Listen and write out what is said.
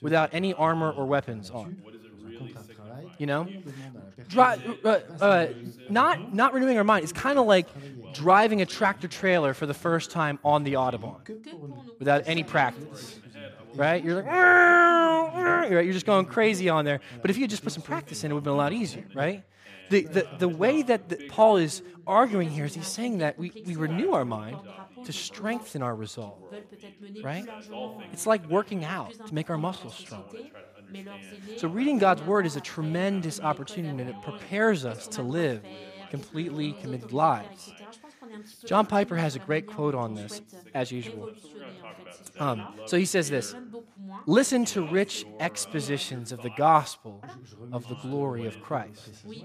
without any armor or weapons on. You know, not not renewing our mind is kind of like driving a tractor trailer for the first time on the Audubon without any practice right you're like ar, right? you're just going crazy on there but if you had just put some practice in it would have been a lot easier right the, the, the way that the, paul is arguing here is he's saying that we, we renew our mind to strengthen our resolve right it's like working out to make our muscles strong so reading god's word is a tremendous opportunity and it prepares us to live completely committed lives john piper has a great quote on this as usual um, so he says this, listen to rich expositions of the gospel of the glory of Christ.